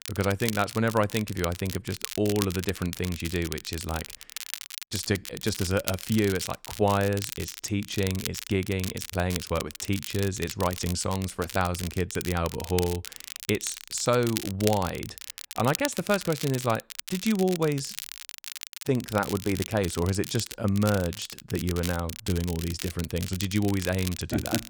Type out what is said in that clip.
because I think that's whenever I think of you, I think of just all of the different things you do, which is like. Just to, just as a, a few, it's like choirs, it's teaching, it's gigging, it's playing, it's work with teachers, it's writing songs for a thousand kids at the Albert Hall. It's so wide, and I guess the first question is like, did you always think that would be the case, or has it just emerged that you are now doing all these different things, or did you always aim to do that?